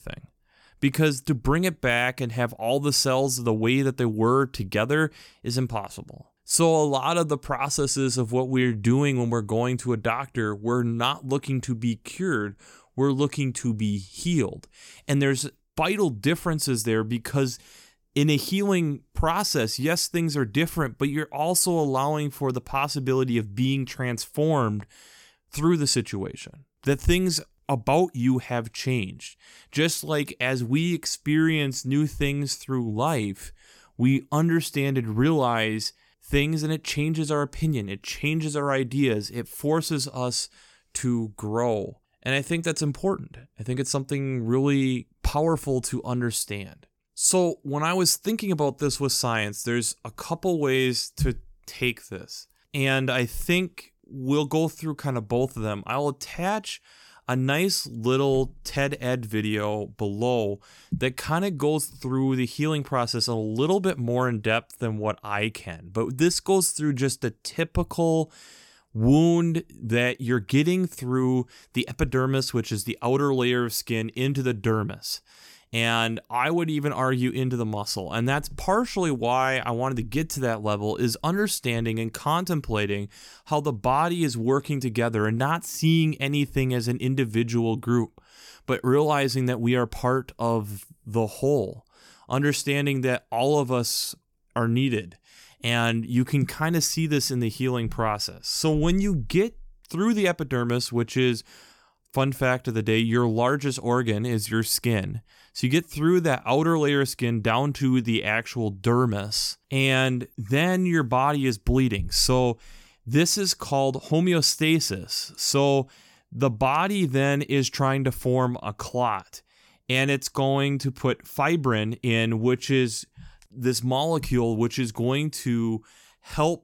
because to bring it back and have all the cells the way that they were together is impossible so, a lot of the processes of what we're doing when we're going to a doctor, we're not looking to be cured, we're looking to be healed. And there's vital differences there because, in a healing process, yes, things are different, but you're also allowing for the possibility of being transformed through the situation. That things about you have changed. Just like as we experience new things through life, we understand and realize. Things and it changes our opinion, it changes our ideas, it forces us to grow. And I think that's important. I think it's something really powerful to understand. So, when I was thinking about this with science, there's a couple ways to take this. And I think we'll go through kind of both of them. I'll attach a nice little TED-Ed video below that kind of goes through the healing process a little bit more in depth than what I can. But this goes through just a typical wound that you're getting through the epidermis, which is the outer layer of skin, into the dermis. And I would even argue into the muscle. And that's partially why I wanted to get to that level is understanding and contemplating how the body is working together and not seeing anything as an individual group, but realizing that we are part of the whole, understanding that all of us are needed. And you can kind of see this in the healing process. So when you get through the epidermis, which is Fun fact of the day, your largest organ is your skin. So you get through that outer layer of skin down to the actual dermis, and then your body is bleeding. So this is called homeostasis. So the body then is trying to form a clot, and it's going to put fibrin in, which is this molecule which is going to. Help